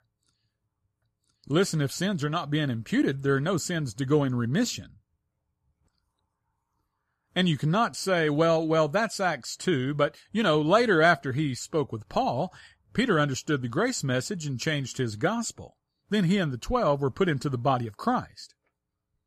listen if sins are not being imputed there are no sins to go in remission and you cannot say well well that's acts 2 but you know later after he spoke with paul peter understood the grace message and changed his gospel then he and the 12 were put into the body of christ